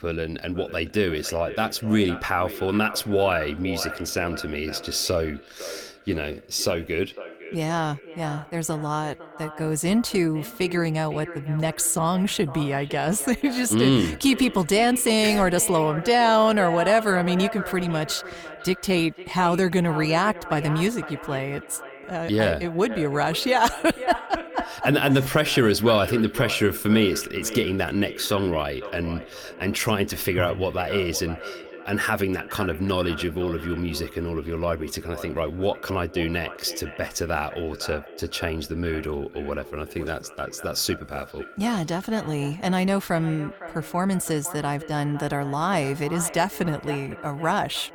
and and what they do is like that's really powerful and that's why music and sound to me is just so. You know, so good. Yeah, yeah. There's a lot that goes into figuring out what the next song should be. I guess just to mm. keep people dancing, or to slow them down, or whatever. I mean, you can pretty much dictate how they're going to react by the music you play. It's uh, yeah, I, it would be a rush, yeah. and and the pressure as well. I think the pressure for me is it's getting that next song right and and trying to figure out what that is and. And having that kind of knowledge of all of your music and all of your library to kind of think, right, what can I do next to better that or to to change the mood or, or whatever? And I think that's that's that's super powerful. Yeah, definitely. And I know from performances that I've done that are live, it is definitely a rush